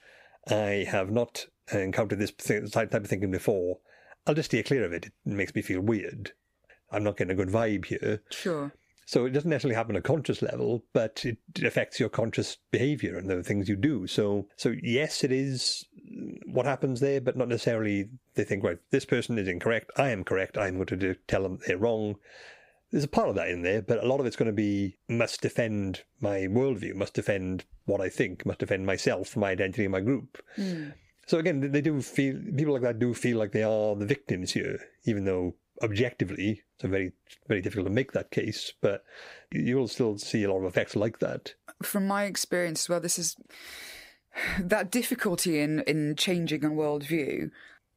I have not encountered this type of thinking before. I'll just stay clear of it it makes me feel weird. I'm not getting a good vibe here. Sure. So it doesn't necessarily happen at a conscious level but it affects your conscious behavior and the things you do. So so yes it is what happens there but not necessarily they think right this person is incorrect I am correct I'm going to do, tell them they're wrong. There's a part of that in there but a lot of it's going to be must defend my worldview must defend what I think must defend myself my identity my group. Mm. So again, they do feel people like that do feel like they are the victims here, even though objectively it's a very, very difficult to make that case. But you will still see a lot of effects like that. From my experience as well, this is that difficulty in, in changing a worldview